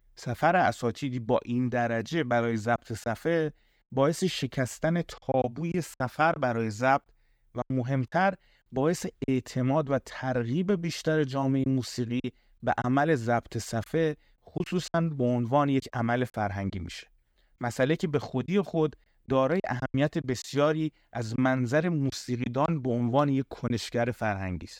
سفر اساتیدی با این درجه برای ضبط سفر باعث شکستن تابوی سفر برای ضبط و مهمتر باعث اعتماد و ترغیب بیشتر جامعه موسیقی به عمل ضبط سفر خصوصا به عنوان یک عمل فرهنگی میشه مسئله که به خودی خود دارای اهمیت بسیاری از منظر موسیقیدان به عنوان یک کنشگر فرهنگی